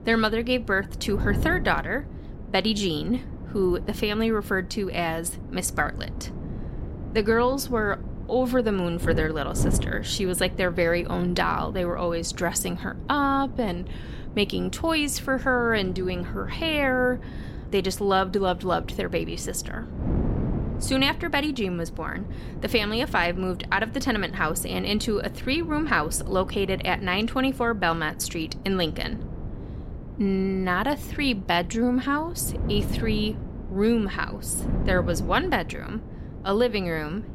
their mother gave birth to her third daughter betty jean who the family referred to as miss bartlett the girls were over the moon for their little sister she was like their very own doll they were always dressing her up and making toys for her and doing her hair they just loved loved loved their baby sister Soon after Betty Jean was born, the family of five moved out of the tenement house and into a three room house located at 924 Belmont Street in Lincoln. Not a three bedroom house, a three room house. There was one bedroom, a living room,